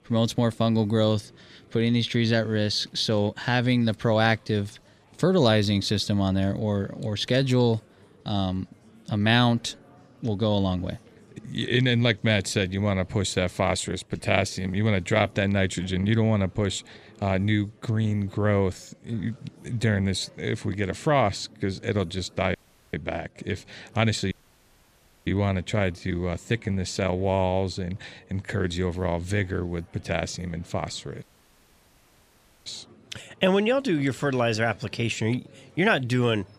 Promotes more fungal growth, putting these trees at risk. So having the proactive fertilizing system on there or, or schedule um, amount will go a long way and then like matt said you want to push that phosphorus potassium you want to drop that nitrogen you don't want to push uh, new green growth during this if we get a frost because it'll just die back if honestly you want to try to uh, thicken the cell walls and encourage the overall vigor with potassium and phosphorus and when y'all do your fertilizer application you're not doing